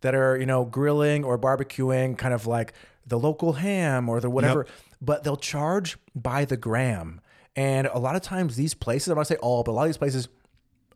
that are you know grilling or barbecuing, kind of like the local ham or the whatever yep. but they'll charge by the gram and a lot of times these places I'm going to say all but a lot of these places